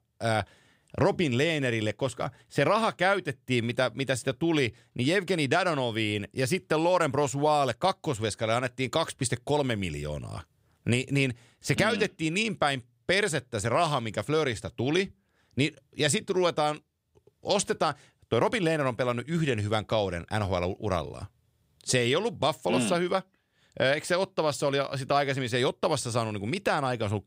ää, Robin Lehnerille, koska se raha käytettiin, mitä, mitä sitä tuli, niin Evgeni Dadanoviin ja sitten Loren Brosualle kakkosveskalle annettiin 2,3 miljoonaa. Ni, niin se mm. käytettiin niin päin persettä se raha, mikä Flöristä tuli, niin, ja sitten ruvetaan, ostetaan, toi Robin Lehner on pelannut yhden hyvän kauden NHL-urallaan. Se ei ollut Buffalossa mm. hyvä, Eikö se Ottavassa oli, sitä aikaisemmin se ei Ottavassa saanut niin mitään aikaa, se on